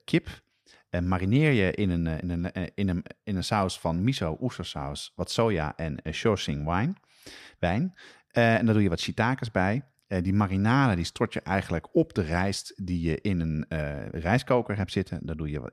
kip... En marineer je in een, in, een, in, een, in een saus van miso, oestersaus, wat soja en Shaoxing wijn. Uh, en dan doe je wat shiitakes bij. Uh, die marinade die stort je eigenlijk op de rijst die je in een uh, rijstkoker hebt zitten. Dat doe je